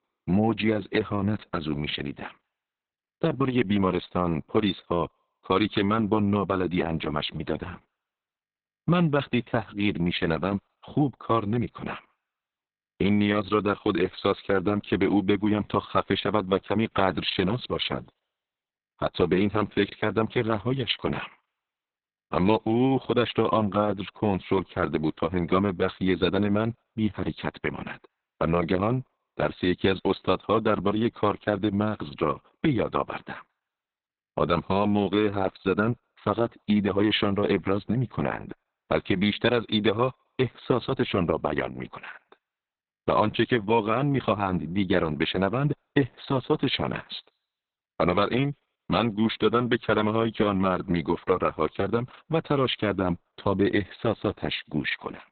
موجی از اهانت از او می شنیدم درباره بیمارستان پلیس ها کاری که من با نابلدی انجامش میدادم من وقتی تحقیر می شنوم خوب کار نمی کنم. این نیاز را در خود احساس کردم که به او بگویم تا خفه شود و کمی قدر شناس باشد. حتی به این هم فکر کردم که رهایش کنم. اما او خودش را آنقدر کنترل کرده بود تا هنگام بخیه زدن من بی حرکت بماند و ناگهان درس یکی از استادها درباره کارکرد مغز را به یاد آوردم. آدمها موقع حرف زدن فقط ایده هایشان را ابراز نمیکنند. بلکه بیشتر از ایده ها احساساتشان را بیان می کنند. و آنچه که واقعا میخواهند دیگران بشنوند احساساتشان است. بنابراین من گوش دادن به کلمه هایی که آن مرد میگفت را رها کردم و تلاش کردم تا به احساساتش گوش کنم.